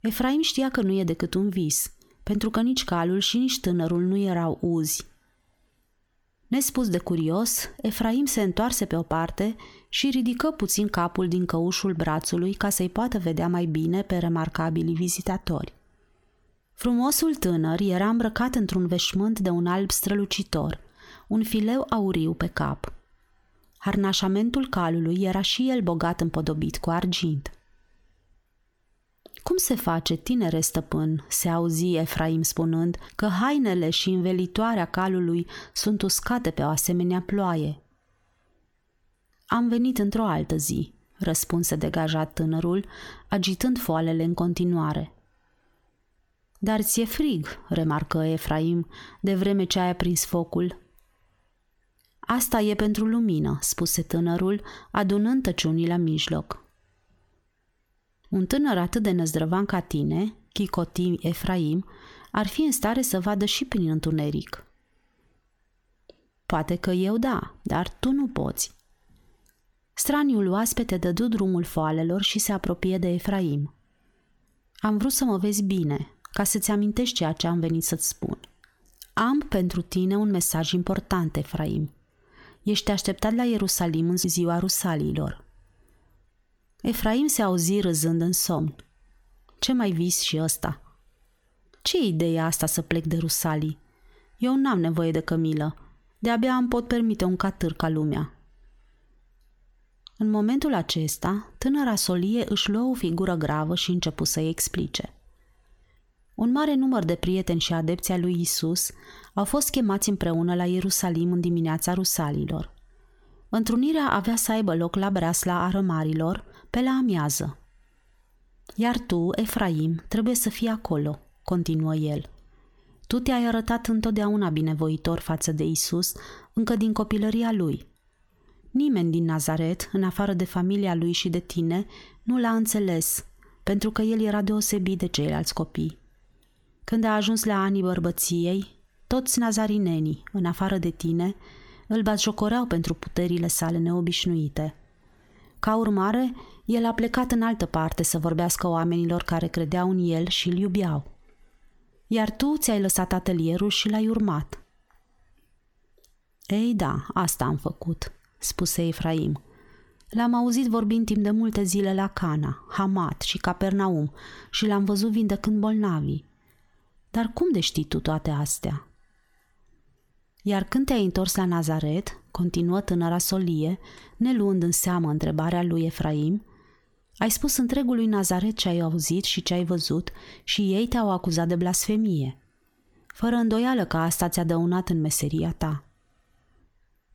Efraim știa că nu e decât un vis, pentru că nici calul și nici tânărul nu erau uzi. Nespus de curios, Efraim se întoarse pe o parte și ridică puțin capul din căușul brațului ca să-i poată vedea mai bine pe remarcabilii vizitatori. Frumosul tânăr era îmbrăcat într-un veșmânt de un alb strălucitor, un fileu auriu pe cap. Harnașamentul calului era și el bogat împodobit cu argint. Cum se face, tinere stăpân, se auzi Efraim spunând că hainele și învelitoarea calului sunt uscate pe o asemenea ploaie. Am venit într-o altă zi, răspunse degajat tânărul, agitând foalele în continuare. Dar ți-e frig, remarcă Efraim, de vreme ce ai aprins focul. Asta e pentru lumină, spuse tânărul, adunând tăciunii la mijloc. Un tânăr atât de năzdrăvan ca tine, Chicotim Efraim, ar fi în stare să vadă și prin întuneric. Poate că eu da, dar tu nu poți. Straniul oaspe te dădu drumul foalelor și se apropie de Efraim. Am vrut să mă vezi bine, ca să-ți amintești ceea ce am venit să-ți spun. Am pentru tine un mesaj important, Efraim ești așteptat la Ierusalim în ziua rusaliilor. Efraim se auzi râzând în somn. Ce mai vis și ăsta? Ce idee asta să plec de rusalii? Eu n-am nevoie de cămilă. De-abia îmi pot permite un catâr ca lumea. În momentul acesta, tânăra solie își lua o figură gravă și începu să-i explice. Un mare număr de prieteni și adepția lui Isus au fost chemați împreună la Ierusalim în dimineața rusalilor. Întrunirea avea să aibă loc la Brasla Arămarilor, pe la amiază. Iar tu, Efraim, trebuie să fii acolo, continuă el. Tu te-ai arătat întotdeauna binevoitor față de Isus, încă din copilăria lui. Nimeni din Nazaret, în afară de familia lui și de tine, nu l-a înțeles, pentru că el era deosebit de ceilalți copii. Când a ajuns la anii bărbăției, toți Nazarinenii, în afară de tine, îl bajhocoreau pentru puterile sale neobișnuite. Ca urmare, el a plecat în altă parte să vorbească oamenilor care credeau în el și îl iubiau. Iar tu ți-ai lăsat atelierul și l-ai urmat. Ei da, asta am făcut, spuse Efraim. L-am auzit vorbind timp de multe zile la Cana, Hamat și Capernaum, și l-am văzut vindecând bolnavii. Dar cum dești tu toate astea? Iar când te-ai întors la Nazaret, continuă tânăra Solie, ne luând în seamă întrebarea lui Efraim, ai spus întregului Nazaret ce ai auzit și ce ai văzut și ei te-au acuzat de blasfemie. Fără îndoială că asta ți-a dăunat în meseria ta.